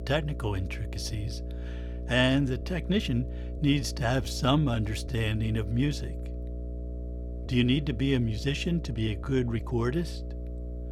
technical intricacies, and the technician needs to have some understanding of music. Do you need to be a musician to be a good recordist?